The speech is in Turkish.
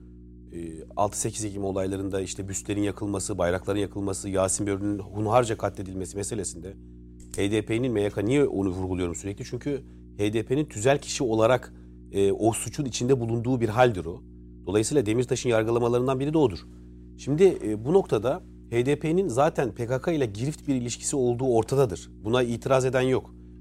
6-8 Ekim olaylarında işte büslerin yakılması, bayrakların yakılması, Yasin Börü'nün hunharca katledilmesi meselesinde. HDP'nin MYK niye onu vurguluyorum sürekli? Çünkü HDP'nin tüzel kişi olarak e, o suçun içinde bulunduğu bir haldir o. Dolayısıyla Demirtaş'ın yargılamalarından biri de odur. Şimdi e, bu noktada HDP'nin zaten PKK ile girift bir ilişkisi olduğu ortadadır. Buna itiraz eden yok.